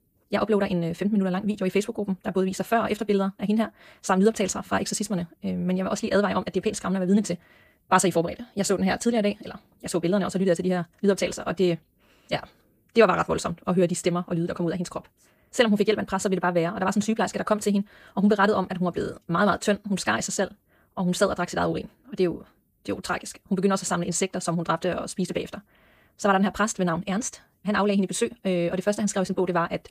Jeg uploader en 15 minutter lang video i Facebook-gruppen, der både viser før- og efterbilleder af hende her, samt lydoptagelser fra eksorcismerne. Men jeg vil også lige advare om, at det er pænt skræmmende at være vidne til, bare så i forberedelse. Jeg så den her tidligere dag, eller jeg så billederne, og så lyttede jeg til de her lydoptagelser, og det, ja, det var bare ret voldsomt at høre de stemmer og lyde, der kom ud af hendes krop. Selvom hun fik hjælp af en præst, så blev det bare værre. Og der var sådan en sygeplejerske, der kom til hende, og hun berettede om, at hun var blevet meget, meget tynd. Hun skar i sig selv, og hun sad og drak sit eget urin. Og det er jo det er jo tragisk. Hun begyndte også at samle insekter, som hun dræbte og spiste bagefter. Så var der den her præst ved navn Ernst. Han aflagde hende i besøg, og det første, han skrev i sin bog, det var, at